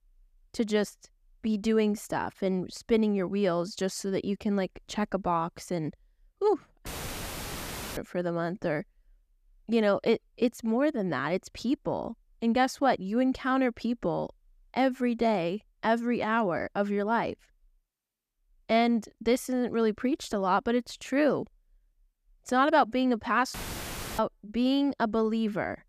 to just be doing stuff and spinning your wheels just so that you can like check a box and ooh, engagement for the month. Or you know, it it's more than that. It's people, and guess what? You encounter people every day, every hour of your life and this isn't really preached a lot but it's true it's not about being a pastor about being a believer